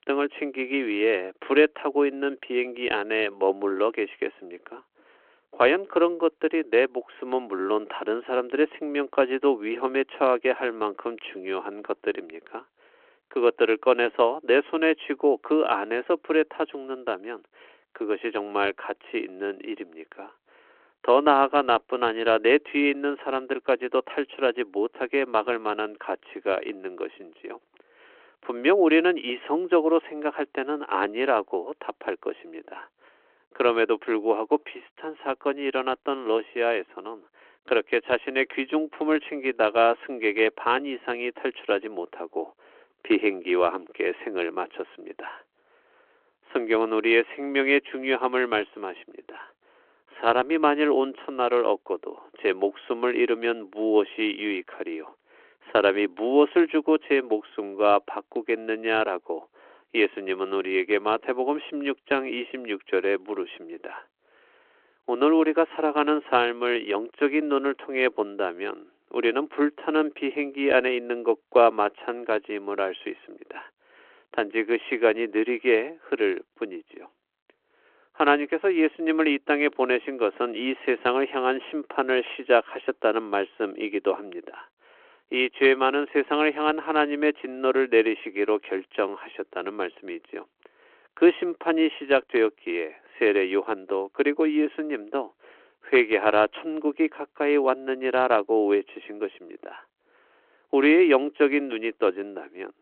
등을 챙기기 위해 불에 타고 있는 비행기 안에 머물러 계시겠습니까? 과연 그런 것들이 내 목숨은 물론 다른 사람들의 생명까지도 위험에 처하게 할 만큼 중요한 것들입니까? 그것들을 꺼내서 내 손에 쥐고 그 안에서 불에 타 죽는다면 그것이 정말 가치 있는 일입니까? 더 나아가 나뿐 아니라 내 뒤에 있는 사람들까지도 탈출하지 못하게 막을 만한 가치가 있는 것인지요? 분명 우리는 이성적으로 생각할 때는 아니라고 답할 것입니다. 그럼에도 불구하고 비슷한 사건이 일어났던 러시아에서는 그렇게 자신의 귀중품을 챙기다가 승객의 반 이상이 탈출하지 못하고 비행기와 함께 생을 마쳤습니다. 성경은 우리의 생명의 중요함을 말씀하십니다. 사람이 만일 온천 날를 얻고도 제 목숨을 잃으면 무엇이 유익하리요? 사람이 무엇을 주고 제 목숨과 바꾸겠느냐라고 예수님은 우리에게 마태복음 16장 26절에 물으십니다. 오늘 우리가 살아가는 삶을 영적인 눈을 통해 본다면 우리는 불타는 비행기 안에 있는 것과 마찬가지임을 알수 있습니다. 단지 그 시간이 느리게 흐를 뿐이지요. 하나님께서 예수님을 이 땅에 보내신 것은 이 세상을 향한 심판을 시작하셨다는 말씀이기도 합니다. 이죄 많은 세상을 향한 하나님의 진노를 내리시기로 결정하셨다는 말씀이지요. 그 심판이 시작되었기에 세례 요한도 그리고 예수님도 회개하라 천국이 가까이 왔느니라 라고 외치신 것입니다. 우리의 영적인 눈이 떠진다면